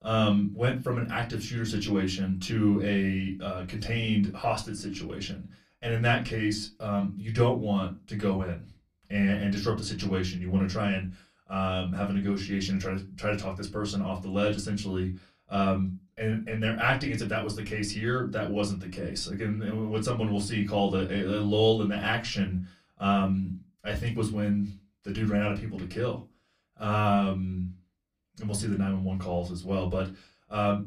Um, went from an active shooter situation to a uh, contained hostage situation and in that case um, you don't want to go in and, and disrupt the situation you want to try and um, have a negotiation and try to try to talk this person off the ledge essentially um, and, and they're acting as if that was the case here that wasn't the case again what someone will see called a, a, a lull in the action um, I think was when the dude ran out of people to kill um, and we'll see the nine one one calls as well, but um,